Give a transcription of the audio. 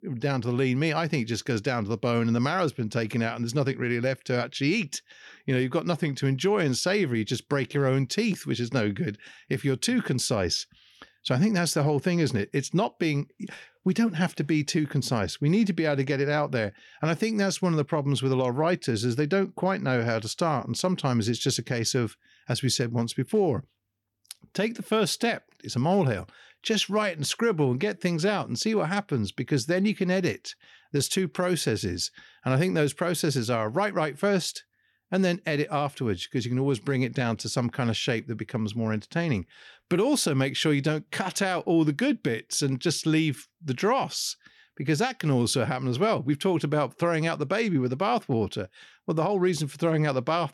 down to the lean meat. I think it just goes down to the bone and the marrow's been taken out and there's nothing really left to actually eat. You know, you've got nothing to enjoy and savory. You just break your own teeth, which is no good if you're too concise. So I think that's the whole thing, isn't it? It's not being we don't have to be too concise. We need to be able to get it out there. And I think that's one of the problems with a lot of writers is they don't quite know how to start. And sometimes it's just a case of, as we said once before, take the first step. It's a molehill. Just write and scribble and get things out and see what happens because then you can edit. There's two processes. And I think those processes are write, right, first and then edit afterwards because you can always bring it down to some kind of shape that becomes more entertaining but also make sure you don't cut out all the good bits and just leave the dross because that can also happen as well we've talked about throwing out the baby with the bathwater well the whole reason for throwing out the